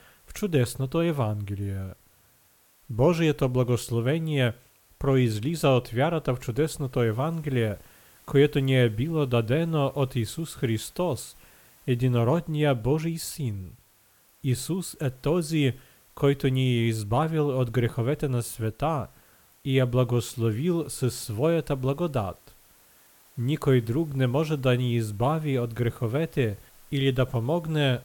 в чудесно то Євангеліє. то благословення проізліза от вірата в чудесно то Євангеліє, кое то не е було дадено от Ісус Христос, єдинородня Божий Син. Ісус е този, кой не є е ізбавил от греховете на света і я е благословил със своята благодать. Нікой друг не може да неї збаві от греховети, ілі да помогне,